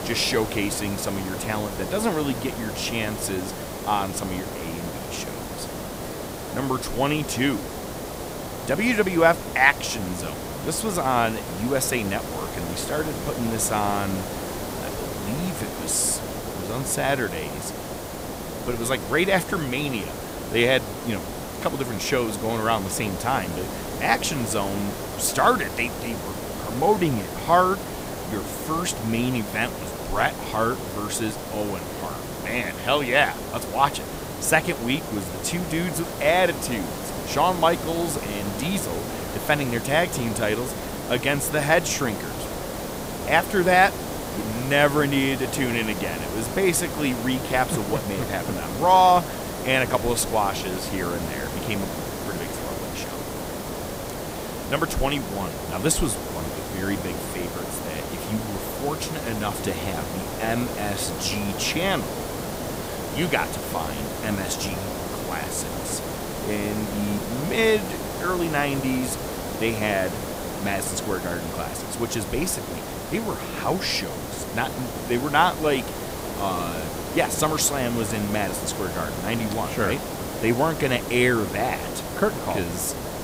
just showcasing some of your talent that doesn't really get your chances on some of your A and B shows. Number 22 wwf action zone this was on usa network and they started putting this on i believe it was it was on saturdays but it was like right after mania they had you know a couple different shows going around the same time but action zone started they they were promoting it hard your first main event was Bret Hart versus Owen Hart. Man, hell yeah. Let's watch it. Second week was the two dudes with attitudes, Shawn Michaels and Diesel, defending their tag team titles against the head shrinkers. After that, you never needed to tune in again. It was basically recaps of what may have happened on Raw and a couple yeah. of squashes here and there. It became a pretty big throwaway show. Number twenty-one. Now, this was one of my very big favorites. That if you were fortunate enough to have the MSG channel, you got to find MSG classics. In the mid, early '90s, they had Madison Square Garden classics, which is basically they were house shows. Not they were not like, uh, yeah, SummerSlam was in Madison Square Garden '91, sure. right? They weren't gonna air that curtain call because.